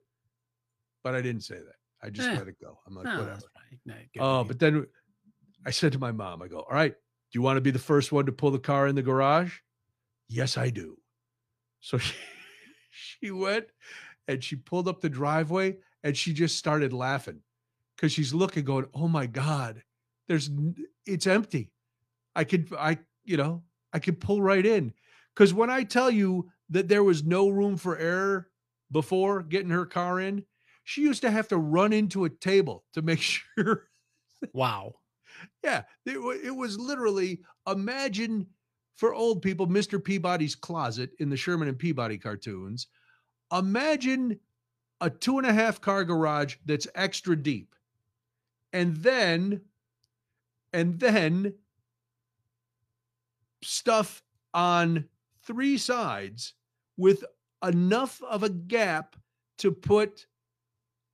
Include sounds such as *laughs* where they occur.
But I didn't say that. I just eh. let it go. I'm like, no, whatever. Right. Oh, no, uh, but it. then I said to my mom, I go, All right, do you want to be the first one to pull the car in the garage? Yes, I do. So she, *laughs* she went and she pulled up the driveway and she just started laughing because she's looking going, Oh my God, there's it's empty. I could I, you know, I could pull right in. Cause when I tell you that there was no room for error before getting her car in. She used to have to run into a table to make sure. *laughs* wow. Yeah. It, w- it was literally imagine for old people, Mr. Peabody's closet in the Sherman and Peabody cartoons. Imagine a two and a half car garage that's extra deep. And then, and then stuff on three sides with enough of a gap to put